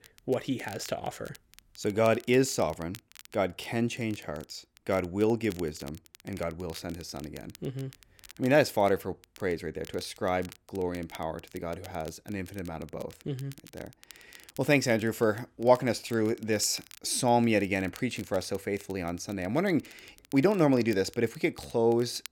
what he has to offer. So, God is sovereign. God can change hearts. God will give wisdom and God will send his son again. Mm-hmm. I mean, that is fodder for praise right there to ascribe glory and power to the God who has an infinite amount of both mm-hmm. right there. Well, thanks, Andrew, for walking us through this psalm yet again and preaching for us so faithfully on Sunday. I'm wondering we don't normally do this, but if we could close